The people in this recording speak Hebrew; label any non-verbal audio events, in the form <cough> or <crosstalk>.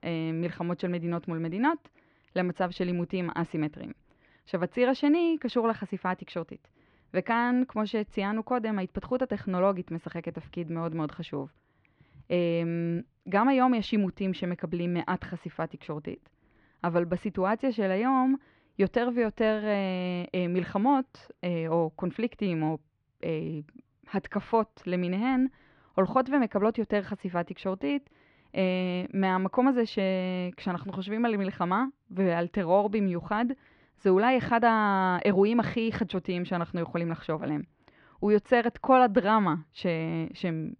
מלחמות של מדינות מול מדינות, למצב של עימותים אסימטריים. עכשיו, הציר השני קשור לחשיפה התקשורתית. וכאן, כמו שציינו קודם, ההתפתחות הטכנולוגית משחקת תפקיד מאוד מאוד חשוב. <אז> גם היום יש עימותים שמקבלים מעט חשיפה תקשורתית, אבל בסיטואציה של היום... יותר ויותר אה, אה, מלחמות, אה, או קונפליקטים, או אה, התקפות למיניהן, הולכות ומקבלות יותר חשיפה תקשורתית, אה, מהמקום הזה שכשאנחנו חושבים על מלחמה, ועל טרור במיוחד, זה אולי אחד האירועים הכי חדשותיים שאנחנו יכולים לחשוב עליהם. הוא יוצר את כל הדרמה